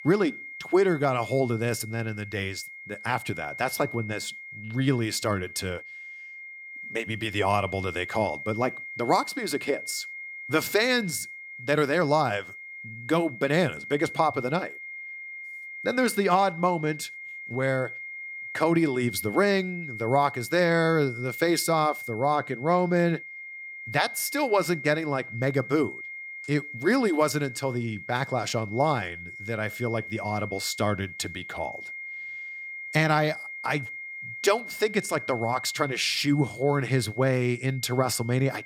really. Twitter got a hold of this. And then in the days after that, that's like when this really started to maybe be the audible that they called. But like the rock's music hits, the fans that are there live go bananas, biggest pop of the night. Then there's the odd moment where Cody leaves the ring, the rock is there, the face off, the rock and Roman. That still wasn't getting like mega booed. It really wasn't until the backlash online that I feel like the audible started to be called, and I I don't think it's like the rocks trying to shoehorn his way into WrestleMania. I